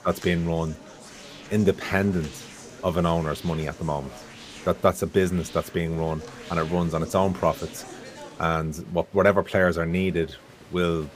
that's being run independent of an owner's money at the moment that that's a business that's being run and it runs on its own profits and what whatever players are needed will